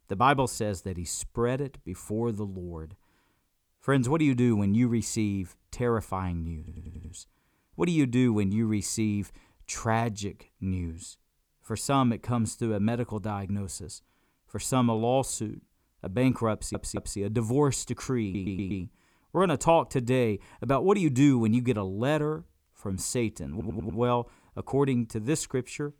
the bible says that he spread it before the lord. friends, what do you do when you receive terrifying news? what do you do when you receive tragic news? for some, it comes through a medical diagnosis. for some, a lawsuit, a bankruptcy, a divorce decree. we're going to talk today about what do you do when you get a letter from satan. well, according to this scripture,